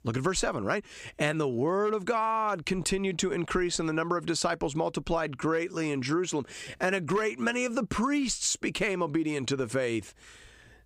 look at verse 7 right and the word of god continued to increase and the number of disciples multiplied greatly in jerusalem and a great many of the priests became obedient to the faith